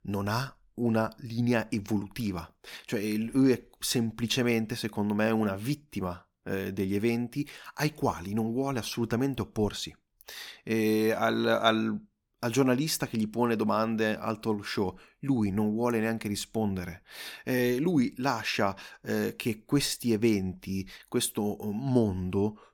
non ha una linea evolutiva, cioè lui è semplicemente, secondo me, una vittima degli eventi ai quali non vuole assolutamente opporsi. E al, al, al giornalista che gli pone domande al talk show. Lui non vuole neanche rispondere. Eh, lui lascia eh, che questi eventi, questo mondo,